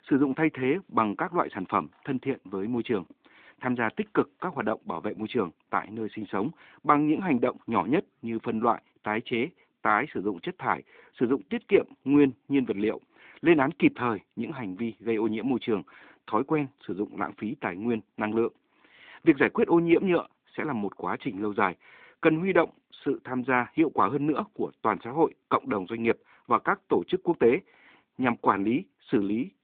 sử dụng thay thế bằng các loại sản phẩm thân thiện với môi trường tham gia tích cực các hoạt động bảo vệ môi trường tại nơi sinh sống bằng những hành động nhỏ nhất như phân loại tái chế Tái, sử dụng chất thải, sử dụng tiết kiệm nguyên nhiên vật liệu, lên án kịp thời những hành vi gây ô nhiễm môi trường, thói quen sử dụng lãng phí tài nguyên năng lượng. Việc giải quyết ô nhiễm nhựa sẽ là một quá trình lâu dài, cần huy động sự tham gia hiệu quả hơn nữa của toàn xã hội, cộng đồng doanh nghiệp và các tổ chức quốc tế nhằm quản lý, xử lý